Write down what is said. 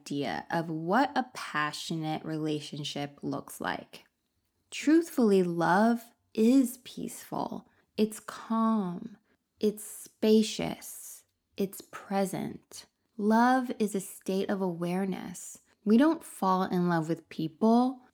of what a passionate relationship looks like. Truthfully, love is peaceful, it's calm, it's spacious, it's present. Love is a state of awareness. We don't fall in love with people,